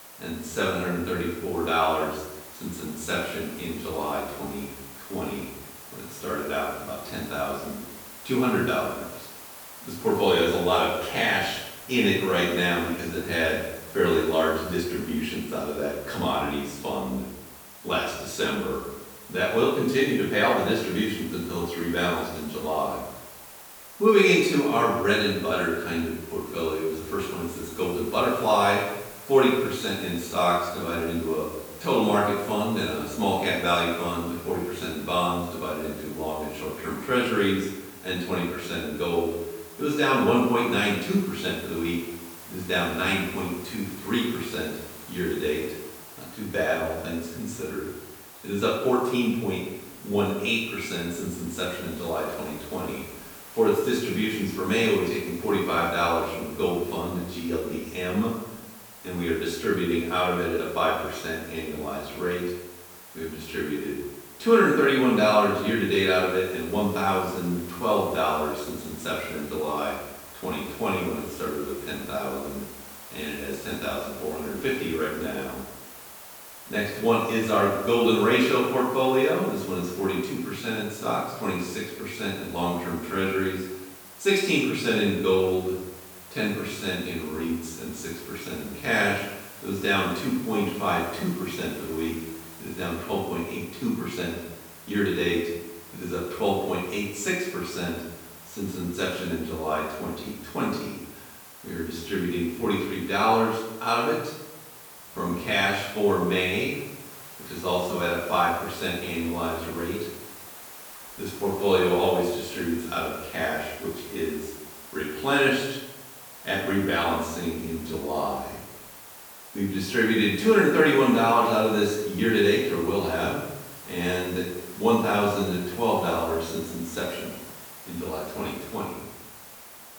and $734 since inception in July 2020, when it started out with about $10,200. This portfolio has a lot of cash in it right now because it had fairly large distributions out of that commodities fund last December. That will continue to pay all the distributions until it's rebalanced in July. Moving into our bread and butter kind of portfolios. The first one is this golden butterfly 40% in stocks divided into a total market fund and a small cap value fund, 40% in bonds divided into long and short term treasuries, and 20% in gold. It was down 1.92% for the week. It is down 9.23% year to date. Not too bad, all things considered. It is up 14.18% since inception in July 2020. For its distributions for May, we'll be taking $45 from the gold fund, GLDM, and we are distributing out of it at a 5% annualized rate. We have distributed $231 year to date out of it and $1,012 since inception in July 2020 when it started with $10,000 and it has $10,450 right now. Next one is our golden ratio portfolio. This one is 42% in stocks, 26% in long term treasuries, 16% in gold, 10% in REITs, and 6% in cash. It was down 2.52% for the week. It is down 12.82% year to date. It is up 12.86% since inception in July 2020. We are distributing $43 out of it. From cash for May, which is also at a 5% annualized rate. This portfolio always distributes out of cash, which is replenished at rebalancing in July. We've distributed $231 out of this year to date, or will have, and $1,012 since inception in July